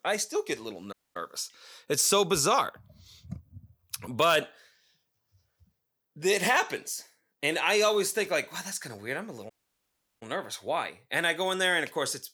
I still get a little nervous. It's so bizarre. But it happens. And I always think like, wow, that's kind of weird. I'm a little nervous. Why? And I go in there and of course, it's